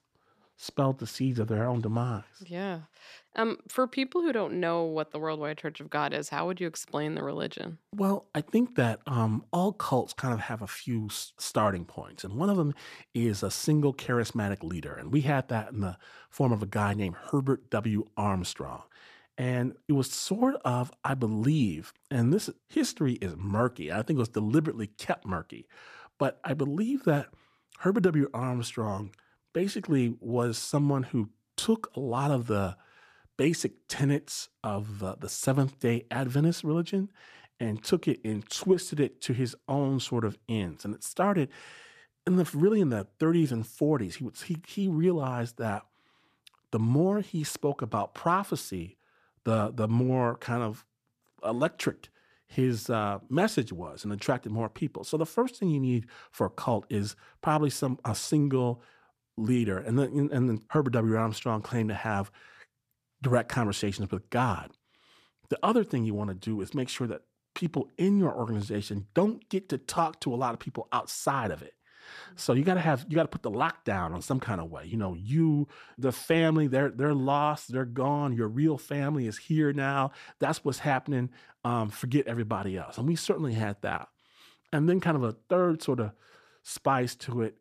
spelled the seeds of their own demise. Yeah. Um, for people who don't know what the Worldwide Church of God is, how would you explain the religion? Well, I think that um, all cults kind of have a few starting points. And one of them is a single charismatic leader. And we had that in the form of a guy named Herbert W. Armstrong. And it was sort of, I believe, and this history is murky. I think it was deliberately kept murky. But I believe that Herbert W. Armstrong basically was someone who took a lot of the basic tenets of uh, the Seventh day Adventist religion and took it and twisted it to his own sort of ends. And it started in the, really in the 30s and 40s. He, he realized that the more he spoke about prophecy, the, the more kind of electric his uh, message was and attracted more people. So the first thing you need for a cult is probably some a single leader. And then and the Herbert W. Armstrong claimed to have direct conversations with God. The other thing you want to do is make sure that people in your organization don't get to talk to a lot of people outside of it so you got to have you got to put the lockdown on some kind of way you know you the family they're, they're lost they're gone your real family is here now that's what's happening um, forget everybody else and we certainly had that and then kind of a third sort of spice to it